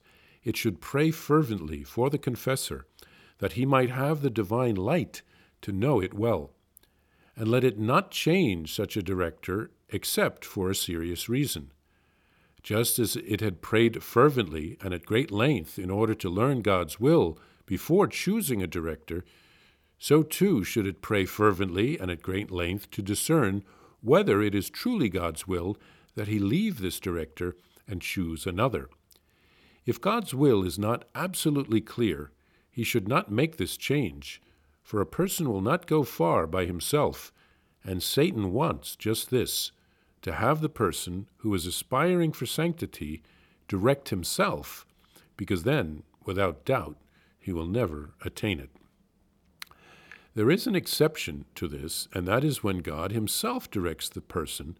it should pray fervently for the confessor that he might have the divine light to know it well. And let it not change such a director except for a serious reason. Just as it had prayed fervently and at great length in order to learn God's will before choosing a director, so too should it pray fervently and at great length to discern whether it is truly God's will. That he leave this director and choose another. If God's will is not absolutely clear, he should not make this change, for a person will not go far by himself, and Satan wants just this to have the person who is aspiring for sanctity direct himself, because then, without doubt, he will never attain it. There is an exception to this, and that is when God himself directs the person.